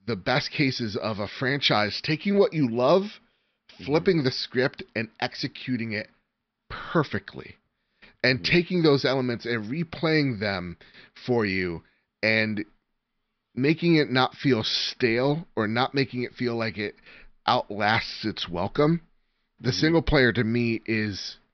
the best cases of a franchise taking what you love, flipping the script, and executing it perfectly. And taking those elements and replaying them for you and making it not feel stale or not making it feel like it outlasts its welcome. The single player to me is